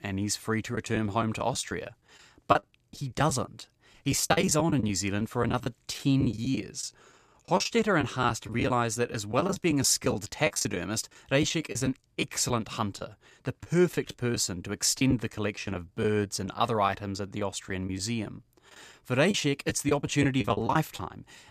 and he's free to return home to austria but he doesn't he stays on in new zealand for another 10 years hochstetter and haast realise that as well as being a skilled taxidermist rechek is an excellent hunter the perfect person to extend the collection of birds and other items at the austrian museum for Reishek, it's the opportunity of a lifetime.